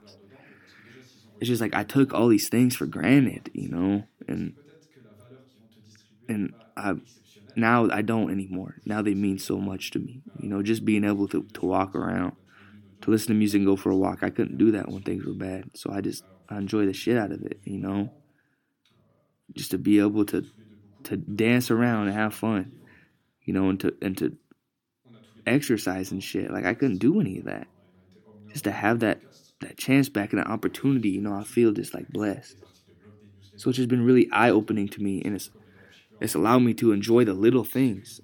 It's just like I took all these things for granted, you know, and, and I, now I don't anymore. Now they mean so much to me. You know, just being able to, to walk around, to listen to music and go for a walk. I couldn't do that when things were bad. So I just I enjoy the shit out of it, you know? Just to be able to to dance around and have fun, you know, and to, and to exercise and shit. Like I couldn't do any of that. Just to have that that chance back and an opportunity, you know, I feel just like blessed. So it's just been really eye-opening to me and it's it's allowed me to enjoy the little things